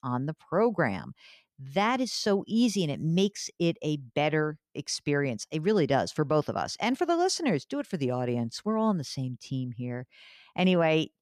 on the program that is so easy and it makes it a better experience. It really does for both of us and for the listeners. Do it for the audience. We're all on the same team here. Anyway,